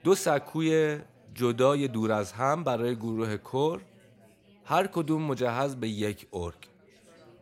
دو سکوی جدای دور از هم برای گروه کور هر کدوم مجهز به یک ارگ